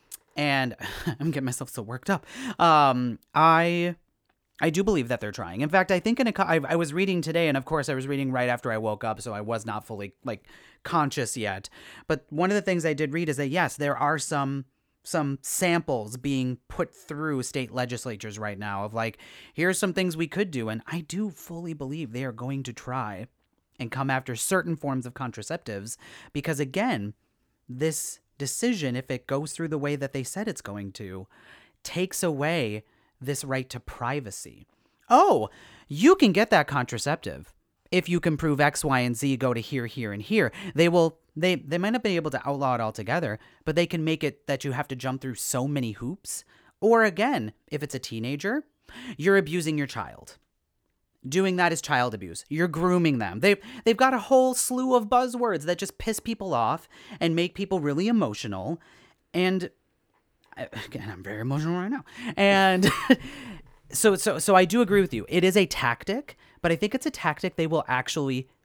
and i'm getting myself so worked up um, i i do believe that they're trying in fact i think in a, I, I was reading today and of course i was reading right after i woke up so i was not fully like conscious yet but one of the things i did read is that yes there are some some samples being put through state legislatures right now of like here's some things we could do and i do fully believe they are going to try and come after certain forms of contraceptives because again this decision if it goes through the way that they said it's going to takes away this right to privacy oh you can get that contraceptive if you can prove x y and z go to here here and here they will they, they might not be able to outlaw it altogether but they can make it that you have to jump through so many hoops or again if it's a teenager you're abusing your child doing that is child abuse. You're grooming them. They they've got a whole slew of buzzwords that just piss people off and make people really emotional. And again, I'm very emotional right now. And yeah. so so so I do agree with you. It is a tactic, but I think it's a tactic they will actually